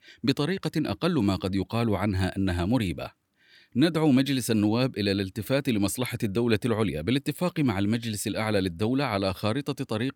بطريقة أقل ما قد يقال عنها أنها مريبة ندعو مجلس النواب الى الالتفات لمصلحه الدوله العليا بالاتفاق مع المجلس الاعلى للدوله على خارطه